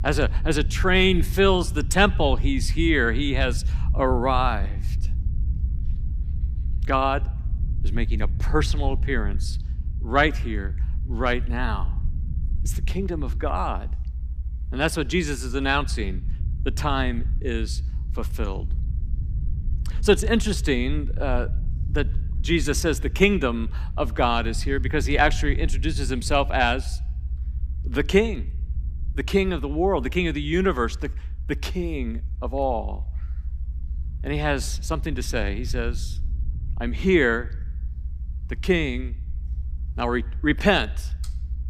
As a, as a train fills the temple, he's here. He has arrived. God is making a personal appearance right here, right now. It's the kingdom of God. And that's what Jesus is announcing. The time is fulfilled. So it's interesting uh, that Jesus says the kingdom of God is here because he actually introduces himself as the king, the king of the world, the king of the universe, the, the king of all. And he has something to say. He says, I'm here, the king. Now re- repent,